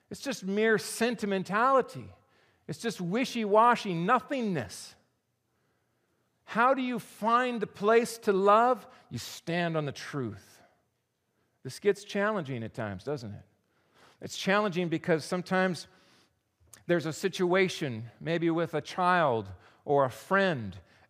is just mere sentimentality. It's just wishy washy nothingness. How do you find the place to love? You stand on the truth. This gets challenging at times, doesn't it? It's challenging because sometimes there's a situation maybe with a child or a friend